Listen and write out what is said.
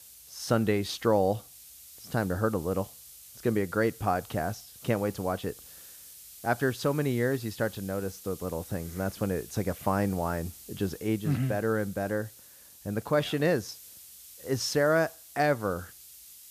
Sunday stroll. It's time to hurt a little. It's going to be a great podcast. Can't wait to watch it. After so many years, you start to notice the little things. And that's when it's like a fine wine. It just ages mm-hmm. better and better. And the question yeah. is, is Sarah ever.